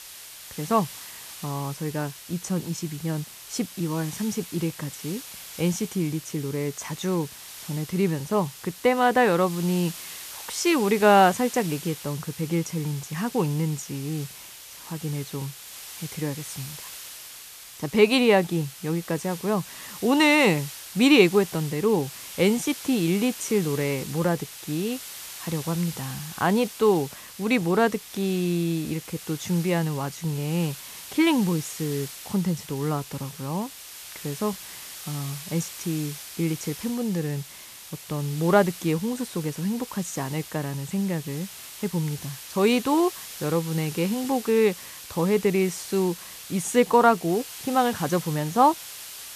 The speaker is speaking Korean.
그래서 어, 저희가 2022년 12월 31일까지 NCT 127 노래를 자주 전해드리면서 그때마다 여러분이 혹시 우리가 살짝 얘기했던 그 100일 챌린지 하고 있는지 확인해 좀. 해 드려야겠습니다. 자, 백일 이야기 여기까지 하고요. 오늘 미리 예고했던 대로 NCT 127 노래 몰아듣기 하려고 합니다. 아니 또 우리 몰아듣기 이렇게 또 준비하는 와중에 킬링보이스 콘텐츠도 올라왔더라고요. 그래서 어, NCT 127 팬분들은 어떤 몰아 듣기에 홍수 속에서 행복하지 않을까라는 생각을 해 봅니다. 저희도 여러분에게 행복을 더해 드릴 수 있을 거라고 희망을 가져 보면서